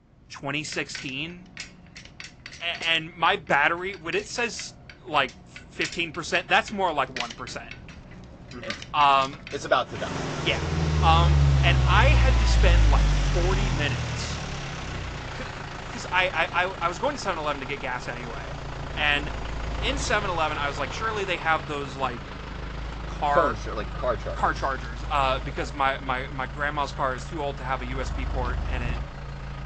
and my battery when it says like 15% that's more like 1% mm-hmm. Um, it's about to die yeah Um, and i had to spend like 40 minutes because I, I I was going to Seven Eleven to get gas anyway, and in Seven Eleven I was like, surely they have those like car, car like car chargers. car chargers, Uh, because my, my my grandma's car is too old to have a USB port in it,